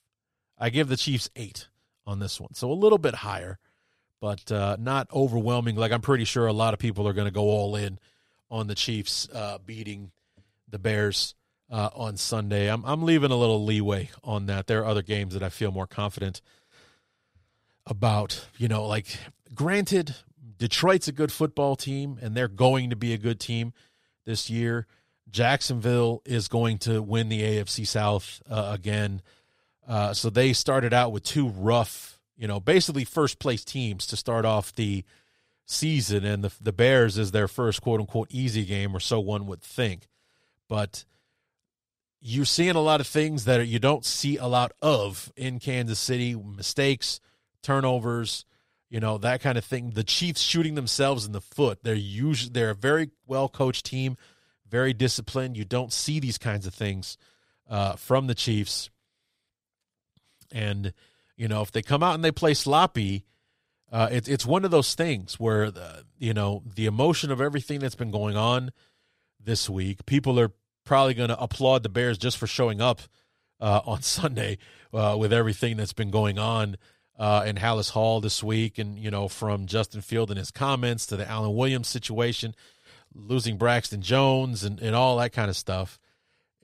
i give the chiefs eight on this one. So a little bit higher, but uh, not overwhelming. Like, I'm pretty sure a lot of people are going to go all in on the Chiefs uh, beating the Bears uh, on Sunday. I'm, I'm leaving a little leeway on that. There are other games that I feel more confident about. You know, like, granted, Detroit's a good football team, and they're going to be a good team this year. Jacksonville is going to win the AFC South uh, again. Uh, so they started out with two rough you know basically first place teams to start off the season and the, the bears is their first quote-unquote easy game or so one would think but you're seeing a lot of things that are, you don't see a lot of in kansas city mistakes turnovers you know that kind of thing the chiefs shooting themselves in the foot they're usually they're a very well coached team very disciplined you don't see these kinds of things uh, from the chiefs and, you know, if they come out and they play sloppy, uh, it's, it's one of those things where, the, you know, the emotion of everything that's been going on this week, people are probably going to applaud the Bears just for showing up uh, on Sunday uh, with everything that's been going on uh, in Hallis Hall this week and, you know, from Justin Field and his comments to the Allen Williams situation, losing Braxton Jones and, and all that kind of stuff.